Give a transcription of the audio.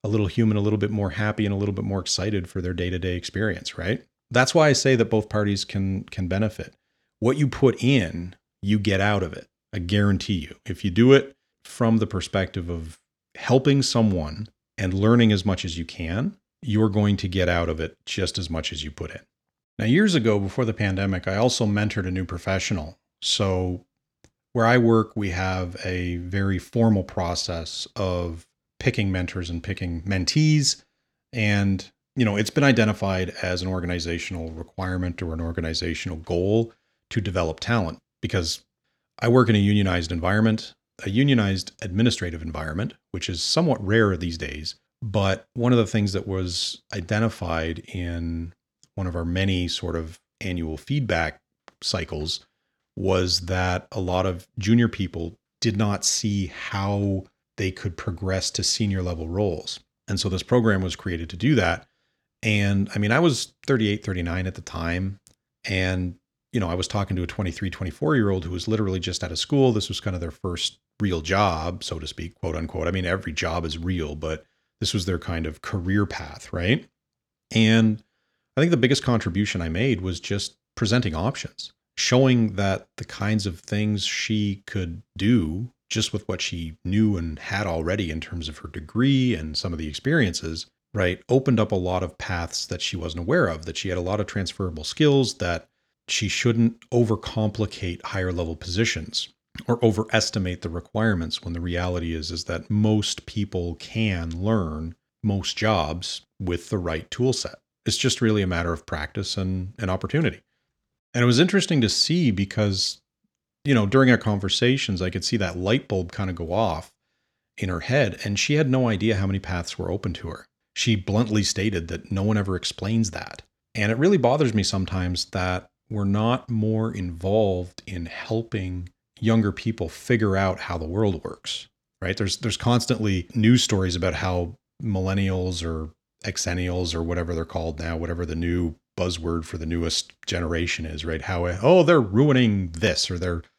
a little human a little bit more happy and a little bit more excited for their day-to-day experience, right? That's why I say that both parties can can benefit. What you put in, you get out of it, I guarantee you. If you do it from the perspective of helping someone and learning as much as you can, you're going to get out of it just as much as you put in. Now years ago before the pandemic, I also mentored a new professional. So where I work, we have a very formal process of picking mentors and picking mentees. And, you know, it's been identified as an organizational requirement or an organizational goal to develop talent because I work in a unionized environment, a unionized administrative environment, which is somewhat rare these days. But one of the things that was identified in one of our many sort of annual feedback cycles. Was that a lot of junior people did not see how they could progress to senior level roles. And so this program was created to do that. And I mean, I was 38, 39 at the time. And, you know, I was talking to a 23, 24 year old who was literally just out of school. This was kind of their first real job, so to speak, quote unquote. I mean, every job is real, but this was their kind of career path, right? And I think the biggest contribution I made was just presenting options showing that the kinds of things she could do just with what she knew and had already in terms of her degree and some of the experiences, right, opened up a lot of paths that she wasn't aware of, that she had a lot of transferable skills, that she shouldn't overcomplicate higher level positions or overestimate the requirements when the reality is is that most people can learn most jobs with the right tool set. It's just really a matter of practice and, and opportunity. And it was interesting to see because you know during our conversations I could see that light bulb kind of go off in her head and she had no idea how many paths were open to her. She bluntly stated that no one ever explains that and it really bothers me sometimes that we're not more involved in helping younger people figure out how the world works right theres there's constantly news stories about how millennials or exennials or whatever they're called now, whatever the new buzzword for the newest generation is right how oh they're ruining this or they're